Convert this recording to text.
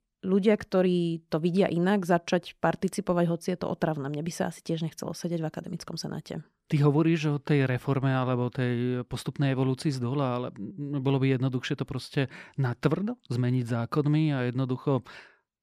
ľudia, ktorí to vidia inak, začať participovať, hoci je to otravné. Mne by sa asi tiež nechcelo sedieť v akademickom senáte. Ty hovoríš o tej reforme alebo tej postupnej evolúcii z dola, ale bolo by jednoduchšie to proste natvrdo zmeniť zákonmi a jednoducho